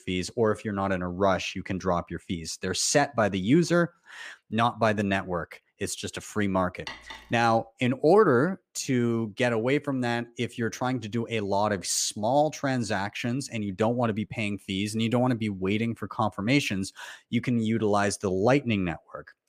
fees. Or if you're not in a rush, you can drop your fees. They're set by the user, not by the network. It's just a free market. Now, in order to get away from that, if you're trying to do a lot of small transactions and you don't want to be paying fees and you don't want to be waiting for confirmations, you can utilize the Lightning Network.